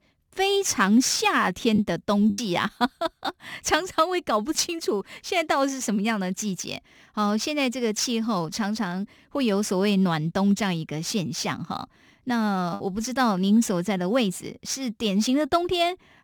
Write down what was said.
非常夏天的冬季啊，呵呵常常会搞不清楚现在到底是什么样的季节。好、哦，现在这个气候常常会有所谓暖冬这样一个现象，哈。那我不知道您所在的位置是典型的冬天